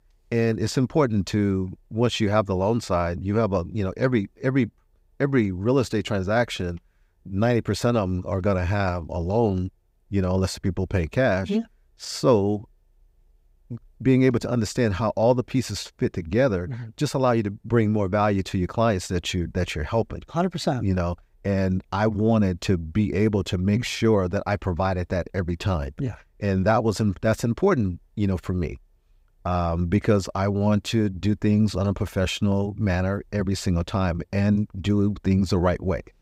and it's important to once you have the loan side, you have a you know every every every real estate transaction, ninety percent of them are going to have a loan, you know unless people pay cash. Yeah. So, being able to understand how all the pieces fit together mm-hmm. just allow you to bring more value to your clients that you that you're helping. Hundred percent, you know. And I wanted to be able to make sure that I provided that every time. Yeah. And that was that's important, you know, for me, um, because I want to do things on a professional manner every single time and do things the right way.